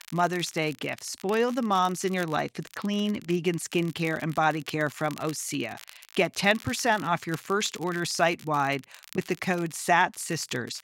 mother's day gift spoil the moms in your life with clean vegan skincare and body care from Osea. get 10% off your first order site wide with the code sat sisters